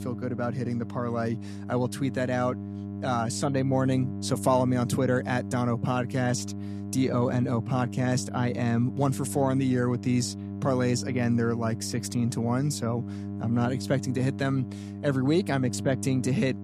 good about hitting the parlay. I will tweet that out uh, Sunday morning. So follow me on Twitter at Dono Podcast, D O N O Podcast. I am one for four on the year with these parlays. Again, they're like sixteen to one. So I'm not expecting to hit them every week. I'm expecting to hit